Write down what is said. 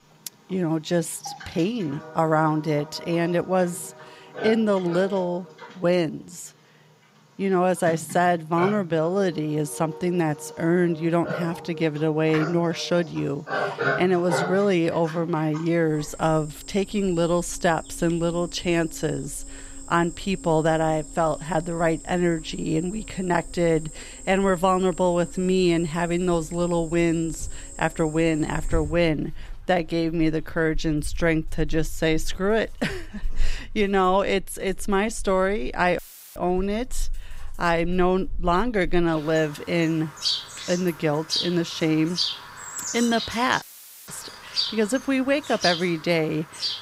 you know, just pain around it. And it was in the little wins. You know, as I said, vulnerability is something that's earned. You don't have to give it away, nor should you. And it was really over my years of taking little steps and little chances on people that I felt had the right energy and we connected and were vulnerable with me and having those little wins after win after win that gave me the courage and strength to just say screw it. you know, it's it's my story, I own it. I'm no longer going to live in in the guilt, in the shame. In the past, because if we wake up every day